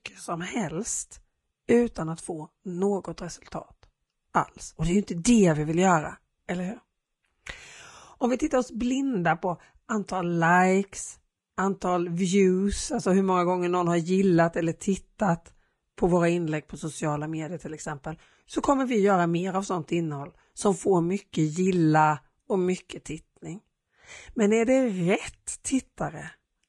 som helst utan att få något resultat. Alls. och det är ju inte det vi vill göra, eller hur? Om vi tittar oss blinda på antal likes, antal views, alltså hur många gånger någon har gillat eller tittat på våra inlägg på sociala medier till exempel, så kommer vi göra mer av sånt innehåll som får mycket gilla och mycket tittning. Men är det rätt tittare